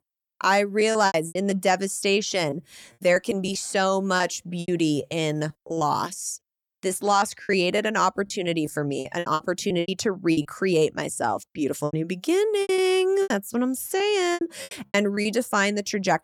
I realized in the devastation, there can be so much beauty in loss. This loss created an opportunity for me, an opportunity to recreate myself. Beautiful new beginning. That's what I'm saying. And redefine the